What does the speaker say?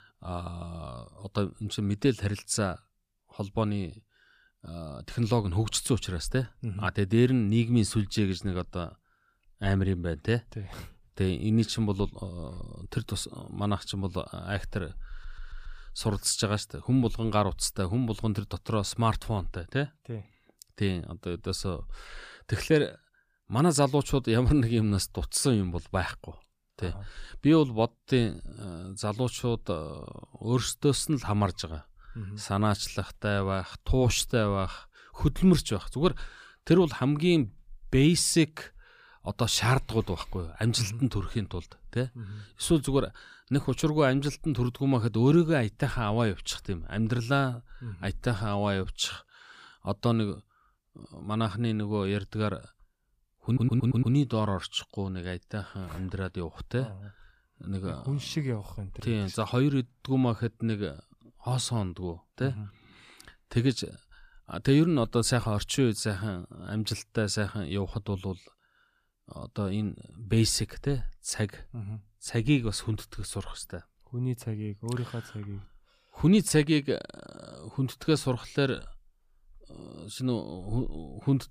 Аа одоо юм шиг мэдээлэл харилцаа холбооны технологи хөгжсөн учраас те. Аа тэгээ дээр нь нийгмийн сүлжээ гэж нэг одоо аймрын бай тээ. Тий. Тэгээ энэ чинь бол тэр тос манайх чинь бол актер суралцж байгаа штэ. Хүн болгон гар уцтай, хүн болгон тэр дотроо смартфонт те. Тий. Тэ одоо өдөөс Тэгэхээр манай залуучууд ямар нэг юмнаас дутсан юм бол байхгүй тийм би бол боддын залуучууд өөрсдөөс нь л хамарж байгаа санаачлахтай байх тууштай байх хөдөлмөрч байх зүгээр тэр бол хамгийн basic одоо шаардгууд байхгүй юм амжилт танд төрхийн тулд тийм эсвэл зүгээр нэг учургу амжилт танд төрдгөө мэдэх өөригөө айтайхан аваа явуучих гэм амдэрла айтайхан аваа явуучих одоо нэг манахны нэгөө ярдгаар хүний доор орчихгүй нэг айтайхан амдрад явах те нэг үн шиг явах юм тэгээ за хоёр ихдгүү маяг хад нэг хаос хондгу те тэгэж те ер нь одоо сайхан орчих сайхан амжилттай сайхан явахд бол одоо энэ basic те цаг цагийг бас хүндэтгэ сурах хэвээр хүний цагийг өөрийнхөө цагийг хүний цагийг хүндэтгэ сурах лэр аа тэнэ